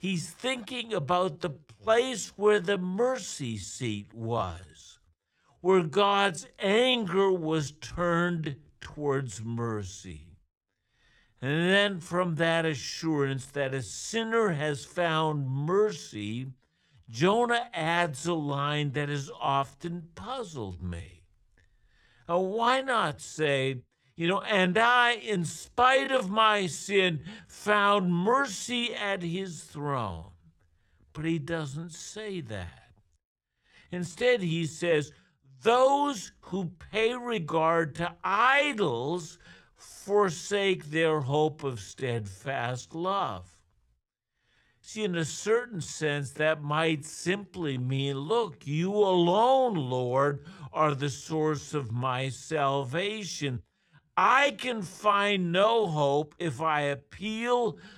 he's thinking about the place where the mercy seat was, where God's anger was turned towards mercy. And then from that assurance that a sinner has found mercy, Jonah adds a line that has often puzzled me. Now, why not say, you know, and I, in spite of my sin, found mercy at his throne? But he doesn't say that. Instead, he says, those who pay regard to idols forsake their hope of steadfast love. See, in a certain sense, that might simply mean, look, you alone, Lord, are the source of my salvation. I can find no hope if I appeal